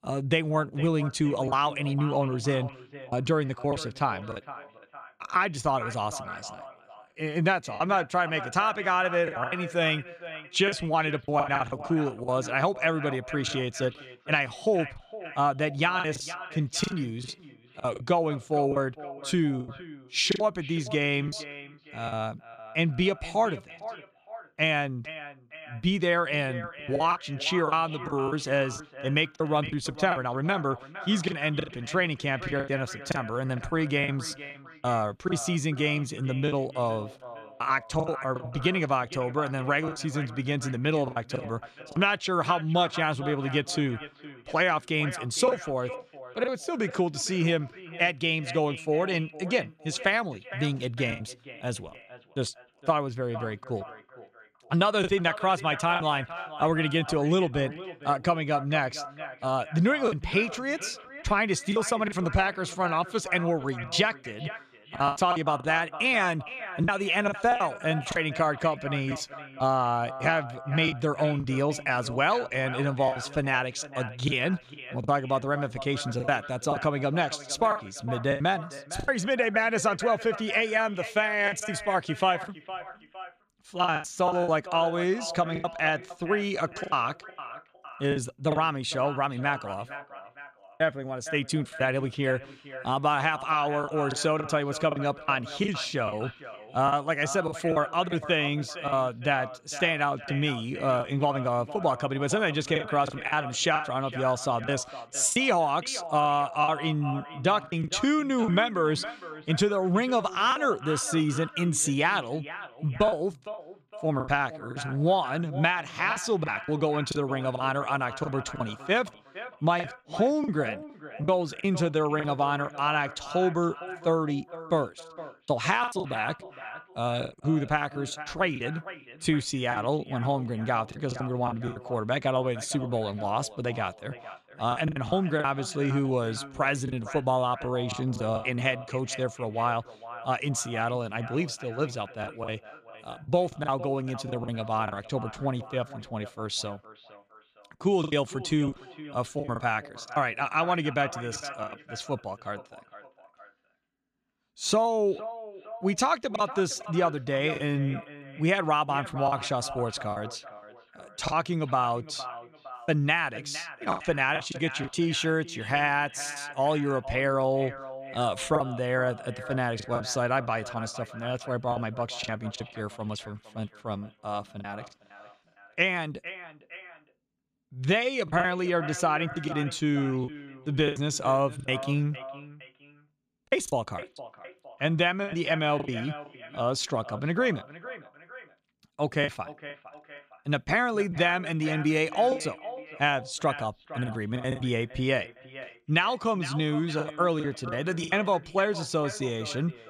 uh, they weren't willing to allow any new owners in uh, during the course of time but i just thought it was awesome last night and that's all i'm not trying to make a topic out of it or anything just wanted to point out how cool it was, and I hope everybody appreciates it. And I hope uh, that Giannis continues uh, going forward to show up at these games uh, and be a part of this, and be there and watch and cheer on the Brewers as they make their run through September. Now, remember, he's going to end up in training camp here at the end of September, and then pre games, uh, preseason games in the middle of. Uh, october or beginning of october and then regular seasons begins in the middle of october so i'm not sure how much Giannis will be able to get to playoff games and so forth but it would still be cool to see him at games going forward and again his family being at games as well just thought it was very very cool another thing that crossed my timeline uh, we're going to get into a little bit uh, coming up next uh, the new england patriots trying to steal somebody from the packers front office and were rejected uh, i'll tell you about that and and now the NFL and trading card companies uh, have made their own deals as well, and it involves fanatics again. We'll talk about the ramifications of that. That's all coming up next. Sparky's Midday Madness. Sparky's Midday Madness on 1250 AM. The fan, Steve Sparky Pfeiffer. Flying solo like always. Coming up at 3 o'clock is the Rami show, Rami Makalov. Definitely want to stay tuned for that. He'll be here about a half hour or so to tell you what's coming up on his show, uh, like I said before, other things uh, that stand out to me uh, involving a football company, but something I just came across from Adam Schefter. I don't know if you all saw this. Seahawks uh, are inducting two new members into the Ring of Honor this season in Seattle. Both former Packers. One, Matt Hasselback will go into the Ring of Honor on October 25th. Mike Holmgren goes into the Ring of Honor on October 31st. So, Hasselback. Uh, who the Packers traded to Seattle when Holmgren got there because Holmgren wanted to be their quarterback, got all the way to the Super Bowl and lost, but they got there. Uh, and then Holmgren, obviously, who was president of football operations uh, and head coach there for a while uh, in Seattle, and I believe still lives out that way, uh, both now going into the Ring of Honor October 25th and 21st. So, cool deal for two uh, former Packers. All right, I, I want to get back to this, uh, this football card thing. So, we talked about this the other day, and we had Rob on from Waukesha Sports Cards uh, talking about Fanatics. You know, Fanatics, you get your t-shirts, your hats, all your apparel uh, from there at, at the Fanatics website. I buy a ton of stuff from there. That's where I brought my Bucks championship gear from was from, from, from uh, Fanatics. And they apparently are deciding to get into the business of making baseball cards. And them and the MLB uh, struck up an agreement. Okay, fine. And apparently, them and the NBA also have struck up an agreement, NBA PA. Now comes news uh, earlier today that the NFL Players Association